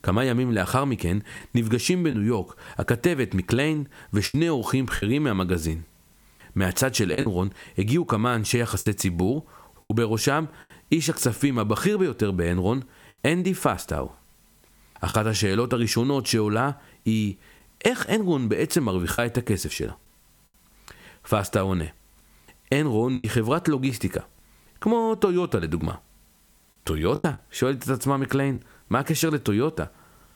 כמה ימים לאחר מכן נפגשים בניו יורק הכתבת מקליין ושני עורכים בכירים מהמגזין. מהצד של אנרון הגיעו כמה אנשי יחסי ציבור, ובראשם איש הכספים הבכיר ביותר באנרון, אנדי פסטאו. אחת השאלות הראשונות שעולה היא, איך אנרון בעצם מרוויחה את הכסף שלה? פסטאו עונה, אנרון היא חברת לוגיסטיקה, כמו טויוטה לדוגמה. טויוטה? שואלת את עצמה מקליין, מה הקשר לטויוטה?